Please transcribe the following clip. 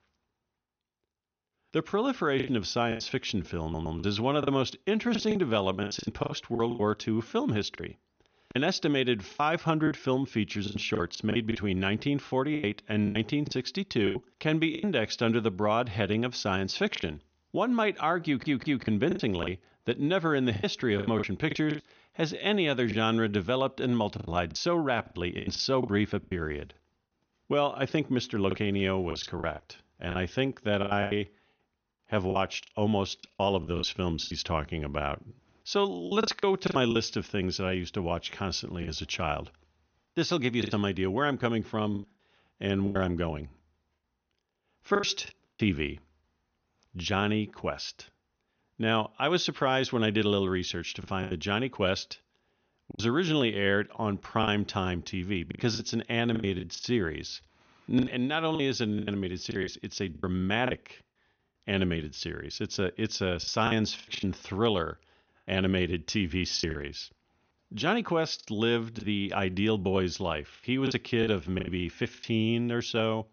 The proliferation of science fiction films is one of the most interesting developments in post World War II film history. An estimated 500 film features and shorts made between 1948 and 1962 can be indexed under the broad heading of science fiction. One might argue convincingly that never in the history of motion pictures has any other genre developed and multiplied so rapidly in so brief a period. Well, I think Mr. Locanio was correct, and I think that I. Have watched almost all of those films he's talking about. So let's go to my list of things that I used to watch constantly as a child. This will give you some idea where I'm coming from and where I'm going. First, TV. Johnny Quest. Now, I was surprised when I did a little research to find that Johnny Quest was originally aired on Primetime TV because it's an animated series. And not only is it an animated series, it's a dramatic series animated series. It's a it's a science fiction thriller animated TV series. Johnny Quest lived the ideal boy's life. He was a kid of maybe 15 or so.